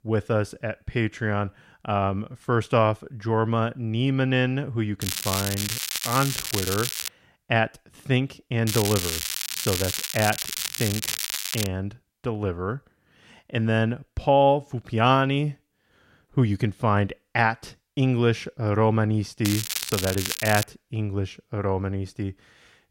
with us at Patreon. Um, first off, Jorma Niemanin, who you can find on Twitter at think and deliver. So that's at think and deliver. And then Paul Fupiani, who you can find at english romanisti so that is at english romanisti